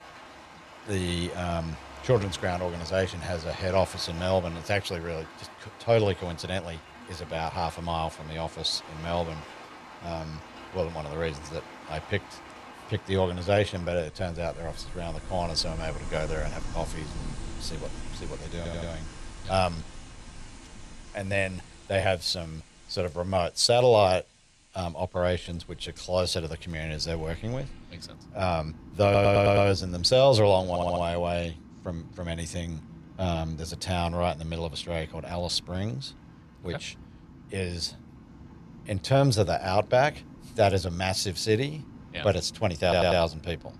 the um, Children's Ground organization has a head office in Melbourne. It's actually really just totally coincidentally is about half a mile from the office in Melbourne. Um, well, not one of the reasons that I picked. Pick the organisation, but it turns out their office is round the corner, so I am able to go there and have coffees and see what see what they're doing. Yeah. Um, and then they have some sort of remote satellite um, operations which are closer to the communities they're working with. Makes sense. Um, those in themselves are a long way away from from anything. Um, there is a town right in the middle of Australia called Alice Springs, okay. which is, in terms of the outback, that is a massive city, yeah. but it's twenty thousand people.